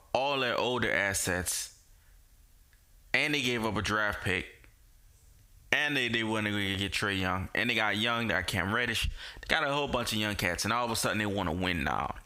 all their older assets. And they gave up a draft pick. And they they wanted to get Trey Young. And they got young, they got Cam Reddish. They got a whole bunch of young cats. And all of a sudden they want to win now.